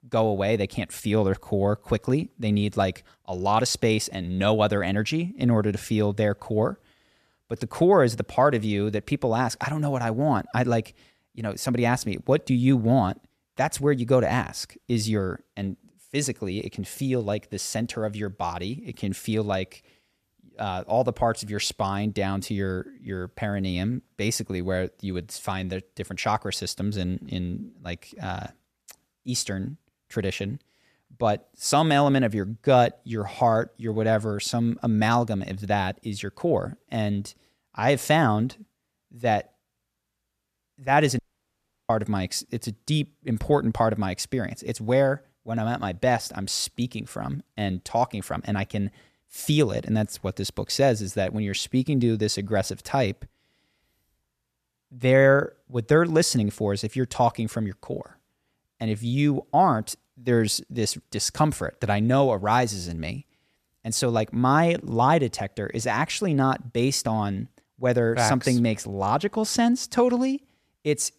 go away they can't feel their core quickly they need like a lot of space and no other energy in order to feel their core but the core is the part of you that people ask. I don't know what I want. I would like, you know. Somebody asked me, "What do you want?" That's where you go to ask. Is your and physically, it can feel like the center of your body. It can feel like uh, all the parts of your spine down to your your perineum, basically where you would find the different chakra systems in in like uh, Eastern tradition. But some element of your gut, your heart, your whatever, some amalgam of that is your core. And I've found that that is an part of my it's a deep, important part of my experience. It's where, when I'm at my best, I'm speaking from and talking from, and I can feel it, and that's what this book says, is that when you're speaking to this aggressive type, they're, what they're listening for is if you're talking from your core. And if you aren't. There's this discomfort that I know arises in me. And so, like, my lie detector is actually not based on whether Facts. something makes logical sense totally. It's,